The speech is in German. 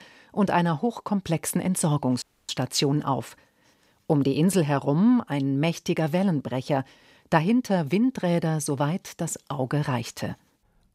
und einer hochkomplexen Entsorgungsstation auf. Um die Insel herum ein mächtiger Wellenbrecher, dahinter Windräder, soweit das Auge reichte.